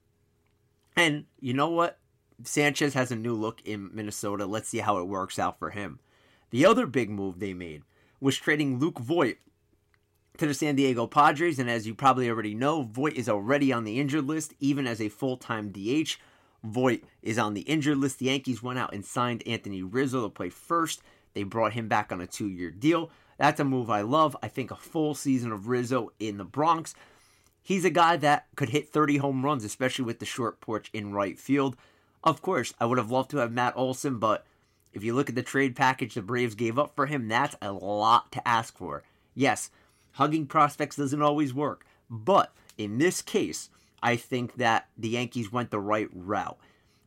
And you know what? Sanchez has a new look in Minnesota. Let's see how it works out for him. The other big move they made was trading Luke Voigt to the San Diego Padres. And as you probably already know, Voigt is already on the injured list, even as a full time DH. Voigt is on the injured list. The Yankees went out and signed Anthony Rizzo to play first. They brought him back on a two year deal. That's a move I love. I think a full season of Rizzo in the Bronx. He's a guy that could hit 30 home runs especially with the short porch in right field. Of course, I would have loved to have Matt Olson, but if you look at the trade package the Braves gave up for him, that's a lot to ask for. Yes, hugging prospects doesn't always work, but in this case, I think that the Yankees went the right route.